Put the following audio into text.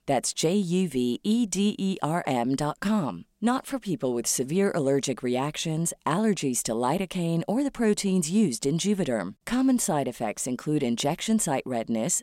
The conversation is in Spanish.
That's j u v e d e r m.com. Not for people with severe allergic reactions, allergies to lidocaine or the proteins used in Juvederm. Common side effects include injection site redness,